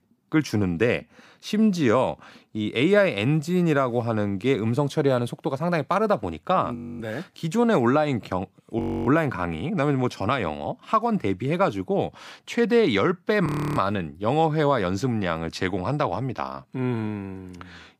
주는데, 심지어 이 ai 엔진이라고 하는 게 음성 처리하는 속도가 상당히 빠르다 보니까 네. 기존의 온라인, 경, 온라인 강의 그다음에 뭐 전화 영어 학원 대비해가지고 최대 10배 많은 영어회화 연습량을 제공한다고 합니다. 음.